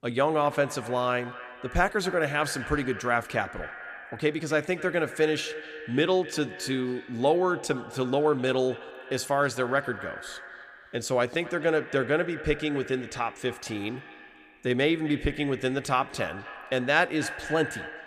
a young offensive line. The Packers are going to have some pretty good draft capital. Okay, because I think they're going to finish middle to, to lower to, to lower middle as far as their record goes. And so I think they're going to they're going to be picking within the top 15. They may even be picking within the top 10. And that is plenty,